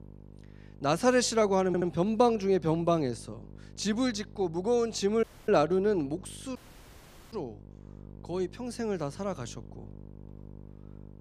나사렛시라고 하는 변방 중의 변방에서 집을 짓고 무거운 짐을 나루는 목수로 거의 평생을 다 살아가셨고